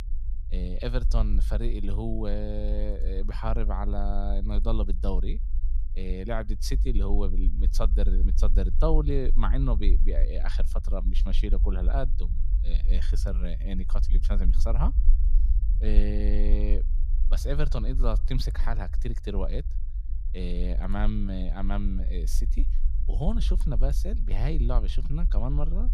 ايفرتون فريق اللي هو بحارب على انه يضل بالدوري لعب ضد سيتي اللي هو متصدر متصدر الدوري مع انه باخر فتره مش ماشي له كل هالقد وخسر نقاط يعني اللي مش لازم يخسرها إيه بس ايفرتون قدرت تمسك حالها كتير كتير وقت إيه امام إيه امام السيتي إيه وهون شفنا باسل بهاي اللعبه شفنا كمان مره